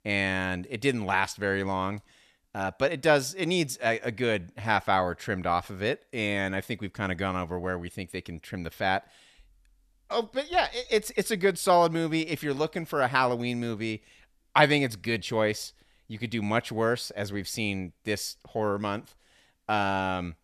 and it didn't last very long uh but it does it needs a, a good half hour trimmed off of it and i think we've kind of gone over where we think they can trim the fat Oh, but yeah, it's it's a good solid movie. If you're looking for a Halloween movie, I think it's a good choice. You could do much worse as we've seen this horror month. Um,